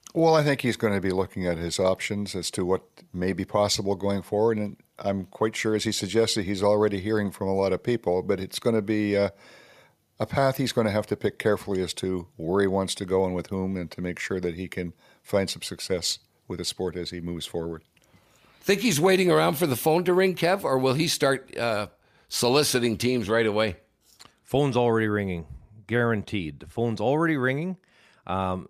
Well, I think he's going to be looking at his options as to what may be possible going forward. and I'm quite sure as he suggested, he's already hearing from a lot of people, but it's going to be uh, a path he's going to have to pick carefully as to where he wants to go and with whom and to make sure that he can find some success with the sport as he moves forward. Think he's waiting around for the phone to ring, Kev, or will he start uh, soliciting teams right away? Phone's already ringing, guaranteed. The phone's already ringing, um,